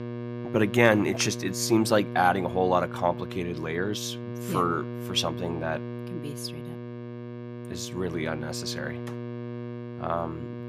But again, it just—it seems like adding a whole lot of complicated layers for yeah. for something that it can be straight up is really unnecessary. Um,